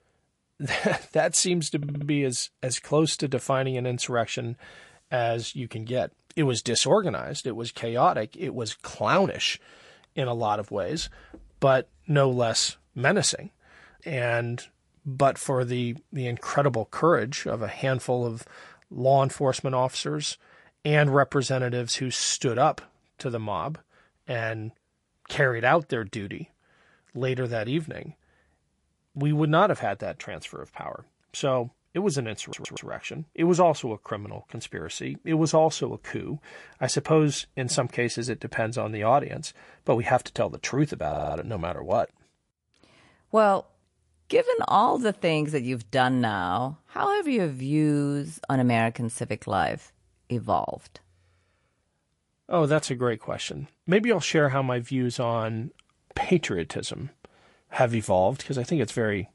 that seems to be as, as close to defining an insurrection as you can get. It was disorganized, it was chaotic, it was clownish in a lot of ways, but no less menacing. And but for the the incredible courage of a handful of law enforcement officers and representatives who stood up to the mob and carried out their duty later that evening we would not have had that transfer of power so it was an insurrection it was also a criminal conspiracy it was also a coup i suppose in some cases it depends on the audience but we have to tell the truth about it no matter what well Given all the things that you've done now, how have your views on American civic life evolved? Oh, that's a great question. Maybe I'll share how my views on patriotism have evolved because I think it's very